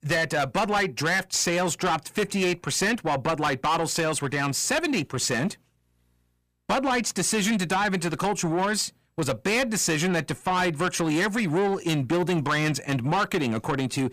That uh, Bud Light draft sales dropped 58%, while Bud Light bottle sales were down 70%. Bud Light's decision to dive into the culture wars was a bad decision that defied virtually every rule in building brands and marketing, according to